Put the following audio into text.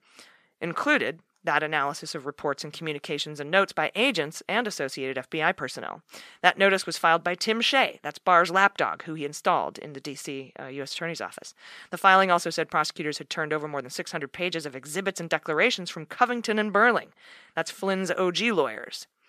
included. That analysis of reports and communications and notes by agents and associated FBI personnel. That notice was filed by Tim Shea, that's Barr's lapdog, who he installed in the DC uh, U.S. Attorney's Office. The filing also said prosecutors had turned over more than 600 pages of exhibits and declarations from Covington and Burling, that's Flynn's OG lawyers,